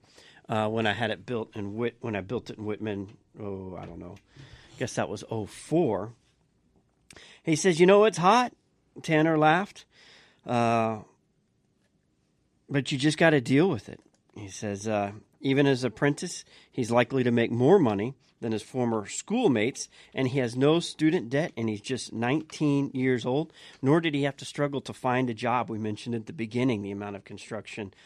Uh, when I had it built in Whit- when I built it in Whitman, oh, I don't know, I guess that was 04. He says, "You know it's hot." Tanner laughed, uh, but you just got to deal with it. He says, uh, even as apprentice, he's likely to make more money. Than his former schoolmates, and he has no student debt, and he's just 19 years old. Nor did he have to struggle to find a job. We mentioned at the beginning the amount of construction